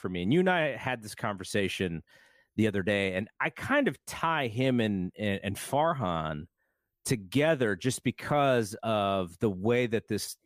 me, and you and I had this conversation the other day, and I kind of tie him and and, and Farhan together just because of the way that this